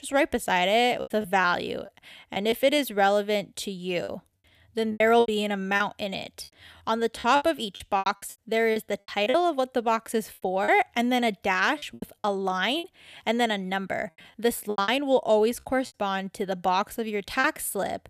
right beside it with a value, and if it is relevant to you. Then there will be an amount in it. On the top of each box, there is the title of what the box is for, and then a dash with a line, and then a number. This line will always correspond to the box of your tax slip,